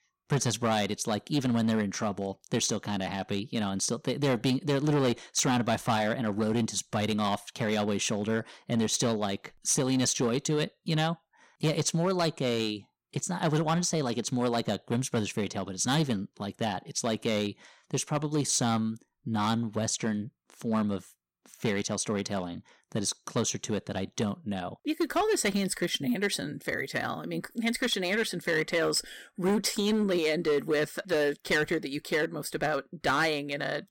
princess bride. It's like, even when they're in trouble, they're still kind of happy, you know, and still they, they're being, they're literally surrounded by fire and a rodent is biting off Carrie Elway's shoulder. And there's still like silliness joy to it, you know? Yeah. It's more like a, it's not I, would, I wanted to say like it's more like a grimm's brothers fairy tale but it's not even like that it's like a there's probably some non-western form of Fairy tale storytelling that is closer to it that I don't know. You could call this a Hans Christian Andersen fairy tale. I mean, Hans Christian Andersen fairy tales routinely ended with the character that you cared most about dying in a